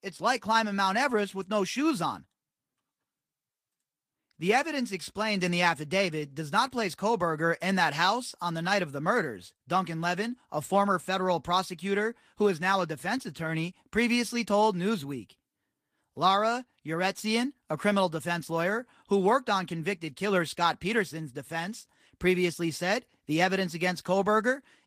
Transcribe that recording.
it's like climbing Mount Everest with no shoes on. The evidence explained in the affidavit does not place Koberger in that house on the night of the murders. Duncan Levin, a former federal prosecutor who is now a defense attorney, previously told Newsweek. Lara Uretzian, a criminal defense lawyer who worked on convicted killer Scott Peterson's defense, previously said the evidence against Koberger